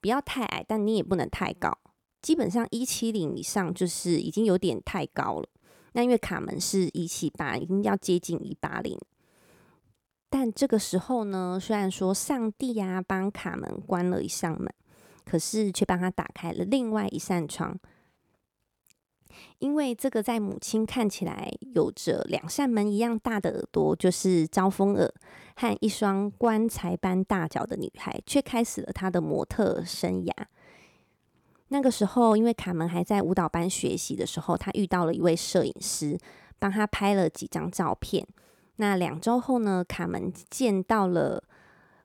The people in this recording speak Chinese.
不要太矮，但你也不能太高。基本上一七零以上就是已经有点太高了。那因为卡门是一七八，已经要接近一八零。但这个时候呢，虽然说上帝呀、啊、帮卡门关了一扇门。可是，却帮他打开了另外一扇窗，因为这个在母亲看起来有着两扇门一样大的耳朵，就是招风耳，和一双棺材般大脚的女孩，却开始了她的模特生涯。那个时候，因为卡门还在舞蹈班学习的时候，她遇到了一位摄影师，帮她拍了几张照片。那两周后呢，卡门见到了。